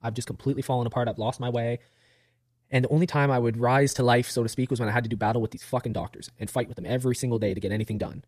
i've just completely fallen apart i've lost my way and the only time i would rise to life so to speak was when i had to do battle with these fucking doctors and fight with them every single day to get anything done